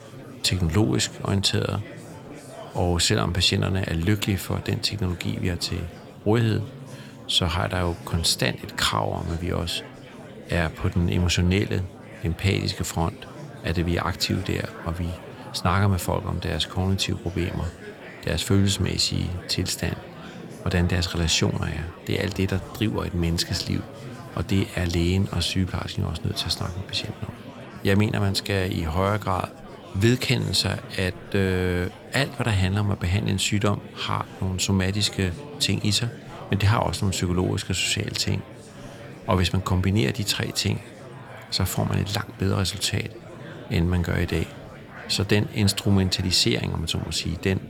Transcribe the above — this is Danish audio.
teknologisk orienteret, og selvom patienterne er lykkelige for den teknologi, vi har til rådighed, så har der jo konstant et krav om, at vi også er på den emotionelle, empatiske front, at vi er aktive der, og vi snakker med folk om deres kognitive problemer, deres følelsesmæssige tilstand hvordan deres relationer er. Det er alt det, der driver et menneskes liv, og det er lægen og sygeplejersken jo også nødt til at snakke med patienten om. Jeg mener, man skal i højere grad vedkende sig, at øh, alt, hvad der handler om at behandle en sygdom, har nogle somatiske ting i sig, men det har også nogle psykologiske og sociale ting. Og hvis man kombinerer de tre ting, så får man et langt bedre resultat, end man gør i dag. Så den instrumentalisering, om man så må sige, den.